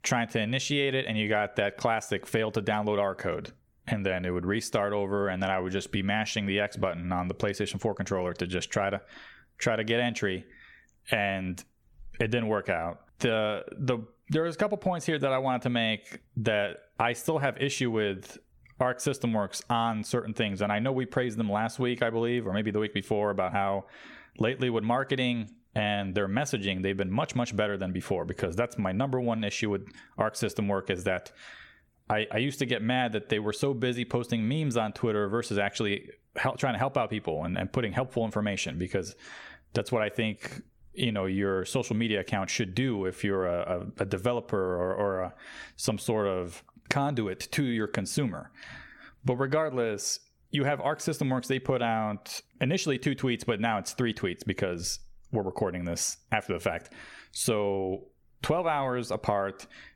trying to initiate it, and you got that classic fail to download R code. And then it would restart over, and then I would just be mashing the X button on the PlayStation 4 controller to just try to, try to get entry, and it didn't work out. The the there's a couple points here that I wanted to make that I still have issue with. Arc System Works on certain things, and I know we praised them last week, I believe, or maybe the week before, about how lately with marketing and their messaging, they've been much much better than before. Because that's my number one issue with Arc System Work is that. I, I used to get mad that they were so busy posting memes on Twitter versus actually help, trying to help out people and, and putting helpful information because that's what I think you know your social media account should do if you're a, a, a developer or, or a, some sort of conduit to your consumer. But regardless, you have Arc System Works. They put out initially two tweets, but now it's three tweets because we're recording this after the fact. So 12 hours apart